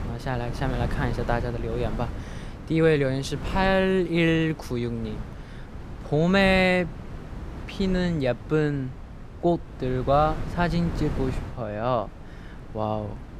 那下来下面来看一下大家的留言吧。第一位留言是 n 一九 PO m 에 피는 예쁜 꽃들과 사진 찍고 싶어요. 와우,